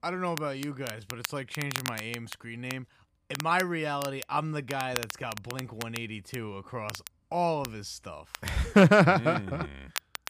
I don't know about you guys, but it's like changing my aim screen name. In my reality, I'm the guy that's got Blink one eighty two across all of his stuff mm.